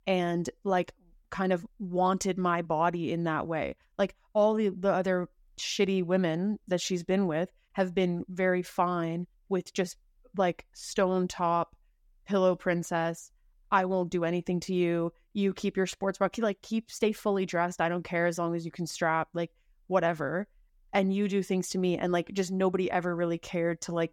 and like kind of wanted my body in that way. Like all the, the other shitty women that she's been with have been very fine with just like stone top, pillow princess, I won't do anything to you. You keep your sports bra like keep stay fully dressed. I don't care as long as you can strap, like whatever. And you do things to me. And like just nobody ever really cared to